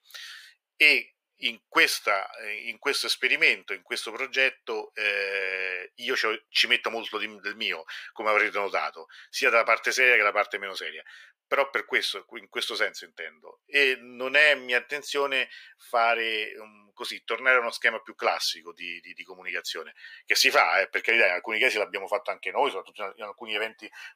E in, questa, in questo esperimento, in questo progetto, eh, io ce, ci metto molto di, del mio, come avrete notato, sia dalla parte seria che dalla parte meno seria. Però per questo, in questo senso intendo. E non è mia attenzione fare um, così, tornare a uno schema più classico di, di, di comunicazione, che si fa, eh, per carità, in alcuni casi l'abbiamo fatto anche noi, soprattutto in alcuni eventi